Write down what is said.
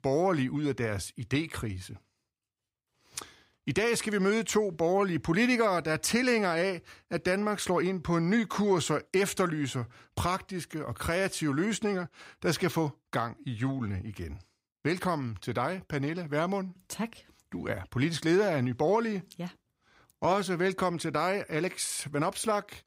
borgerlige ud af deres idekrise? I dag skal vi møde to borgerlige politikere, der er tilhænger af, at Danmark slår ind på en ny kurs og efterlyser praktiske og kreative løsninger, der skal få gang i julene igen. Velkommen til dig, Pernille Værmund. Tak. Du er politisk leder af Ny Borgerlige. Ja. Også velkommen til dig, Alex Van Opslag,